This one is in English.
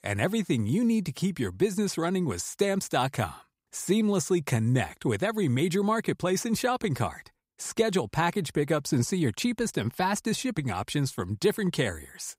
and everything you need to keep your business running with stamps.com. Seamlessly connect with every major marketplace and shopping cart. Schedule package pickups and see your cheapest and fastest shipping options from different carriers